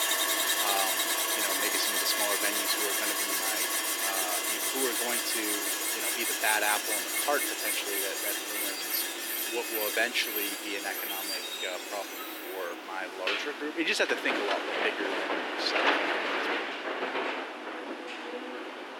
um, you know, maybe some of the smaller venues who are going to be my, uh, who are going to, you know, be the bad apple in the cart potentially that that ruins what will eventually be an economic uh, problem for my larger group. You just have to think a lot bigger than yourself. I think at this point.